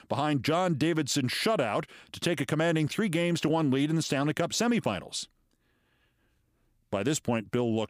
behind John Davidson's shutout to take a commanding three games to one lead in the Stanley Cup semifinals. By this point, Bill